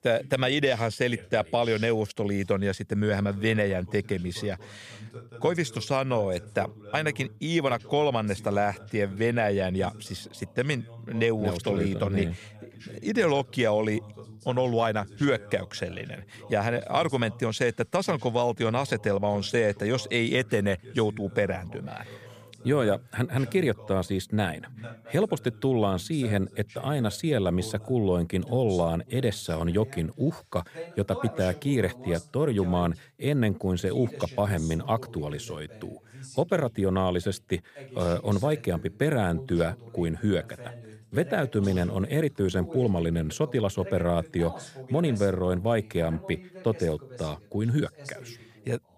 Tämä tämän ideahan selittää paljon Neuvostoliiton ja sitten myöhemmän Venäjän tekemisiä. Koivisto sanoo, että ainakin Iivana kolmannesta lähtien Venäjän ja siis sitten Neuvostoliiton, Neuvostoliiton niin niin. ideologia oli, on ollut aina hyökkäyksellinen. Ja hänen argumentti on se, että tasankovaltion asetelma on se, että jos ei etene, joutuu perääntymään. Joo, ja hän, hän kirjoittaa siis näin. Helposti tullaan siihen, että aina siellä missä kulloinkin ollaan, edessä on jokin uhka, jota pitää kiirehtiä torjumaan ennen kuin se uhka pahemmin aktualisoituu. Operationaalisesti ö, on vaikeampi perääntyä kuin hyökätä. Vetäytyminen on erityisen pulmallinen sotilasoperaatio, monin verroin vaikeampi toteuttaa kuin hyökkäys. Ja